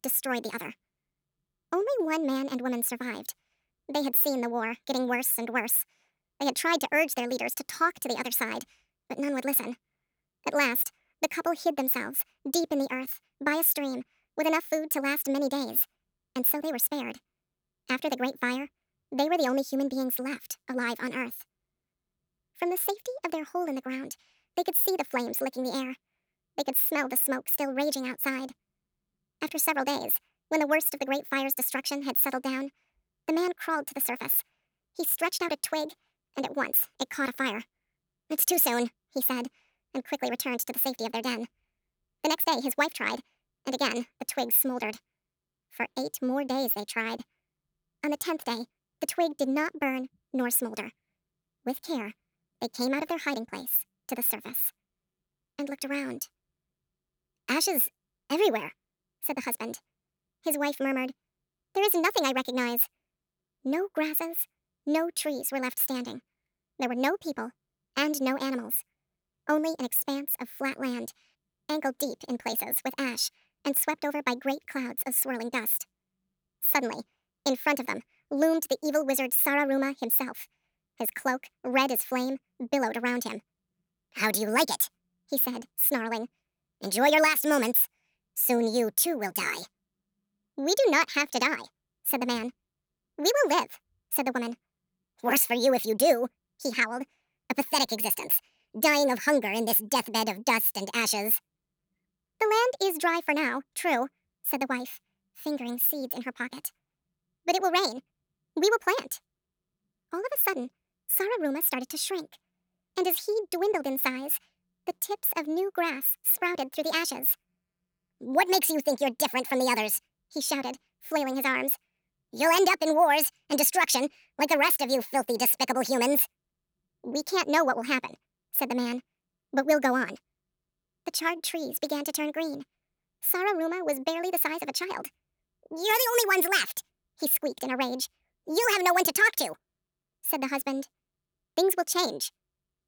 destroyed the other. Only one man and woman survived. They had seen the war getting worse and worse. They had tried to urge their leaders to talk to the other side, but none would listen. At last, the couple hid themselves deep in the earth by a stream with enough food to last many days, and so they were spared. After the great fire, they were the only human beings left alive on Earth. From the safety of their hole in the ground, they could see the flames licking the air. They could smell the smoke still raging outside. After several days, when the worst of the great fire's destruction had settled down, the man crawled to the surface. He stretched out a twig, and at once it caught a fire. It's too soon, he said, and quickly returned to the safety of their den. The next day, his wife tried and again the twigs smouldered. for eight more days they tried. on the tenth day the twig did not burn nor smoulder. with care they came out of their hiding place to the surface and looked around. "ashes everywhere!" said the husband. his wife murmured: "there is nothing i recognize. No grasses, no trees were left standing. There were no people and no animals. Only an expanse of flat land, ankle deep in places with ash and swept over by great clouds of swirling dust. Suddenly, in front of them loomed the evil wizard Sararuma himself, his cloak red as flame. Billowed around him. How do you like it? he said, snarling. Enjoy your last moments. Soon you too will die. We do not have to die, said the man. We will live, said the woman. Worse for you if you do, he howled. A pathetic existence, dying of hunger in this deathbed of dust and ashes. The land is dry for now, true, said the wife, fingering seeds in her pocket. But it will rain. We will plant. All of a sudden, Sararuma started to shrink, and as he dwindled in size, the tips of new grass sprouted through the ashes. What makes you think you're different from the others? he shouted, flailing his arms you'll end up in wars and destruction like the rest of you filthy despicable humans. we can't know what will happen said the man but we'll go on the charred trees began to turn green sararuma was barely the size of a child. you're the only ones left he squeaked in a rage you'll have no one to talk to said the husband. Things will change.